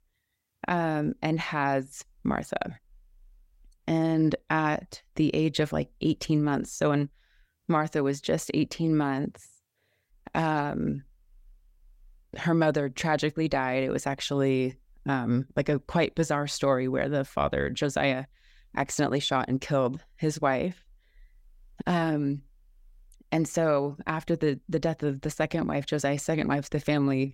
um, and has Martha. And at the age of like 18 months, so when Martha was just 18 months, um, her mother tragically died. It was actually um, like a quite bizarre story where the father Josiah accidentally shot and killed his wife. Um, and so after the the death of the second wife, Josiah's second wife, the family